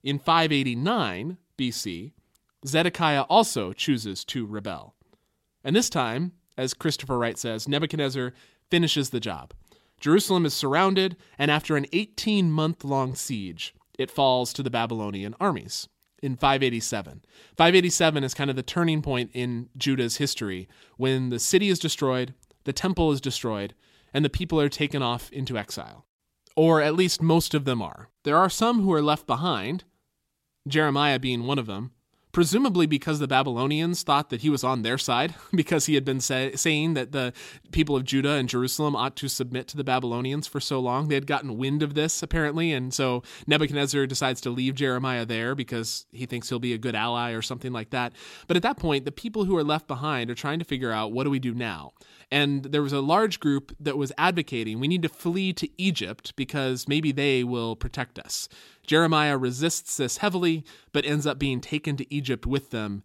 in 589 BC, Zedekiah also chooses to rebel. And this time, as Christopher Wright says, Nebuchadnezzar finishes the job. Jerusalem is surrounded, and after an 18 month long siege, it falls to the Babylonian armies. In 587. 587 is kind of the turning point in Judah's history when the city is destroyed, the temple is destroyed, and the people are taken off into exile. Or at least most of them are. There are some who are left behind, Jeremiah being one of them. Presumably, because the Babylonians thought that he was on their side, because he had been say, saying that the people of Judah and Jerusalem ought to submit to the Babylonians for so long. They had gotten wind of this, apparently. And so Nebuchadnezzar decides to leave Jeremiah there because he thinks he'll be a good ally or something like that. But at that point, the people who are left behind are trying to figure out what do we do now? And there was a large group that was advocating we need to flee to Egypt because maybe they will protect us. Jeremiah resists this heavily, but ends up being taken to Egypt with them